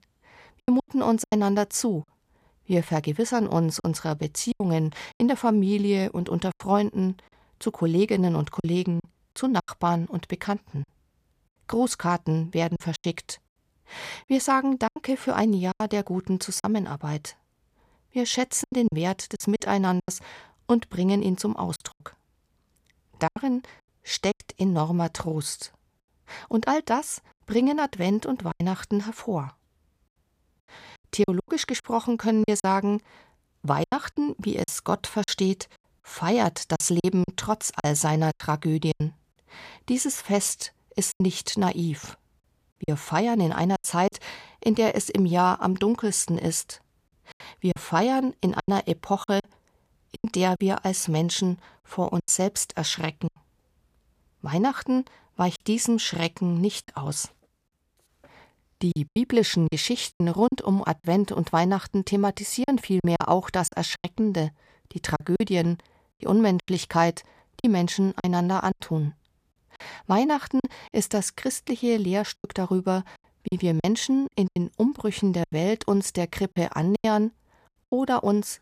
Wir muten uns einander zu. Wir vergewissern uns unserer Beziehungen in der Familie und unter Freunden, zu Kolleginnen und Kollegen, zu Nachbarn und Bekannten. Großkarten werden verschickt. Wir sagen Danke für ein Jahr der guten Zusammenarbeit. Wir schätzen den Wert des Miteinanders und bringen ihn zum Ausdruck. Darin steckt enormer Trost und all das bringen Advent und Weihnachten hervor. Theologisch gesprochen können wir sagen Weihnachten, wie es Gott versteht, feiert das Leben trotz all seiner Tragödien. Dieses Fest ist nicht naiv. Wir feiern in einer Zeit, in der es im Jahr am dunkelsten ist. Wir feiern in einer Epoche, in der wir als Menschen vor uns selbst erschrecken. Weihnachten Weicht diesem Schrecken nicht aus. Die biblischen Geschichten rund um Advent und Weihnachten thematisieren vielmehr auch das Erschreckende, die Tragödien, die Unmenschlichkeit, die Menschen einander antun. Weihnachten ist das christliche Lehrstück darüber, wie wir Menschen in den Umbrüchen der Welt uns der Krippe annähern oder uns